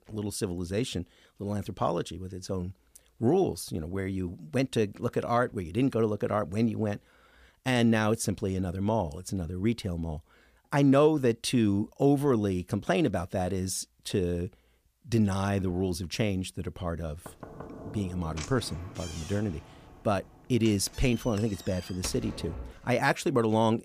a little civilization, a little anthropology with its own rules. You know, where you went to look at art, where you didn't go to look at art, when you went. And now it's simply another mall. It's another retail mall. I know that to overly complain about that is to deny the rules of change that are part of being a modern person, part of modernity. But it is painful, and I think it's bad for the city too. I actually wrote a long